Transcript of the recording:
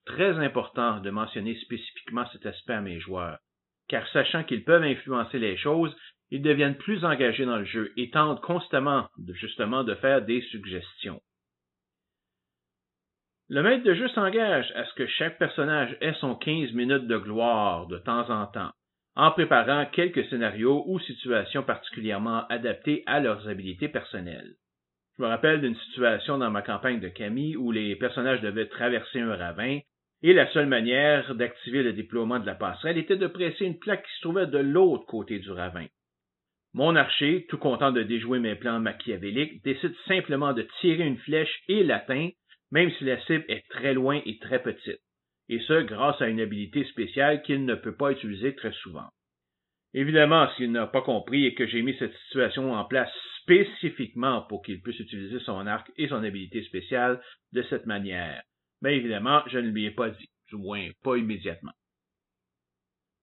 très important de mentionner spécifiquement cet aspect à mes joueurs car sachant qu'ils peuvent influencer les choses, ils deviennent plus engagés dans le jeu et tentent constamment de, justement de faire des suggestions. Le maître de jeu s'engage à ce que chaque personnage ait son quinze minutes de gloire de temps en temps. En préparant quelques scénarios ou situations particulièrement adaptées à leurs habiletés personnelles. Je me rappelle d'une situation dans ma campagne de Camille où les personnages devaient traverser un ravin et la seule manière d'activer le déploiement de la passerelle était de presser une plaque qui se trouvait de l'autre côté du ravin. Mon archer, tout content de déjouer mes plans machiavéliques, décide simplement de tirer une flèche et l'atteint, même si la cible est très loin et très petite. Et ce grâce à une habilité spéciale qu'il ne peut pas utiliser très souvent. Évidemment, s'il n'a pas compris et que j'ai mis cette situation en place spécifiquement pour qu'il puisse utiliser son arc et son habilité spéciale de cette manière, mais évidemment, je ne lui ai pas dit, du moins pas immédiatement.